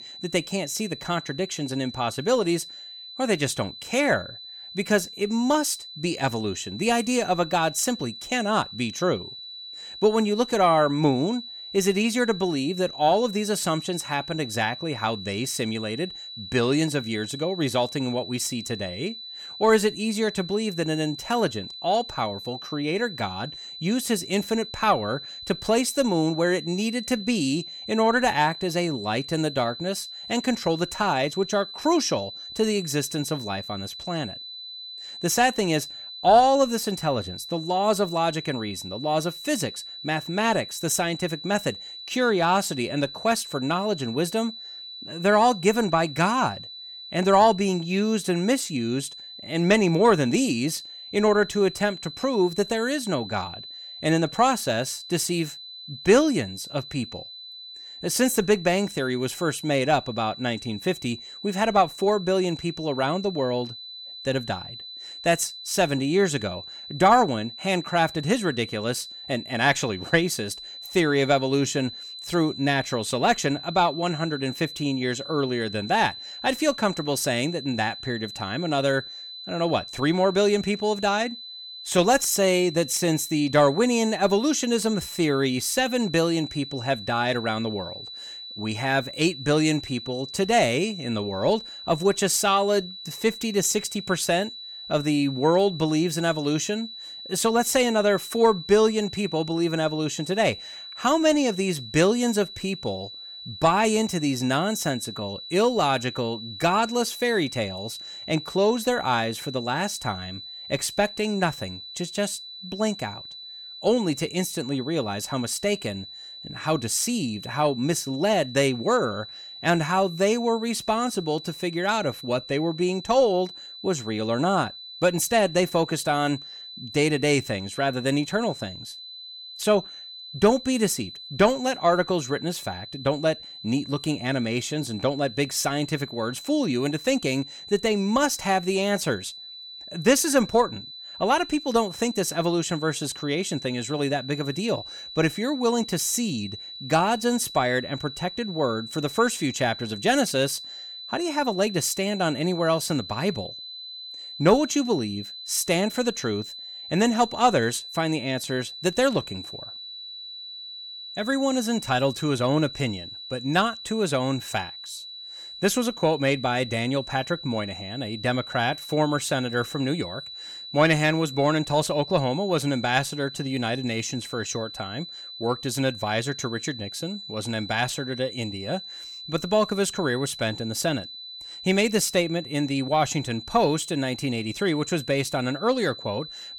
that they can't see the contradictions and impossibilities, or they just don't care, because it must be evolution. The idea of a god simply cannot be true. But when you look at our moon, is it easier to believe that all of these assumptions happened exactly how they simulated billions of years ago, resulting in what we see today? Or is it easier to believe that an intelligent, all powerful creator God used his infinite power to place the moon where it needed to be in order to act as a light in the darkness and control the tides, which are crucial to the existence of life on this planet? The sad thing is. All of this intelligence, the laws of logic and reason, the laws of physics, mathematics, the scientific method, curiosity, and the quest for knowledge and wisdom, they're all given by God. And they're all being used and misused, and many more than these, in order to attempt to prove that there is no God. And in the process, deceive billions of people. Since the Big Bang Theory was first made up about 1950, we've had about 4 billion people around the world that have died. That's 70 years ago. Darwin handcrafted his ridiculous and, and actually racist theory of evolution through natural selection about 115 years earlier than that. I'd feel comfortable saying that in that period of time, another, I don't know, what, three more billion people have died? So let's say that since the Darwinian evolutionism theory, seven billion people have died around the world. We have eight billion people today in the world, of which a solid 50 to 60 percent of the world believes in evolution so let's say another 4 billion people believe in evolution today how many of these billions of people buy into these nonsensical illogical godless fairy tales and close their eyes for the last time expecting nothing just just blink out only to instantly realize how mistaken and how deceived, how misled they were, and how they were responsible to figure out if what they were being told was real or not. But instead, they focused on day to day things rather than eternal things. So don't be deceived. Don't let articles written as fact, don't let neat looking animations, and don't let big scientific words fool you into thinking that they must have the answers. This is important a lot of people don't think this evolution versus creation thing is really that big of a deal but if you're willing to cede god's inspired and protected word for the first few chapters of genesis how do you have a leg to stand on anywhere else in the bible. know what you believe stand for the truth and then help others find the answers that they're looking for everyone is entitled to his own opinion but not to his own facts. This was a quote made by Daniel Patrick Moynihan, a Democrat, former senator from New York. Moynihan was born in Tulsa, Oklahoma, was an ambassador to the United Nations for a short time, worked as an advisor to Richard Nixon, was an ambassador to India, but the bulk of his career was spent in the Senate. He made this statement in the Washington Post in 1983, which was based on an earlier quote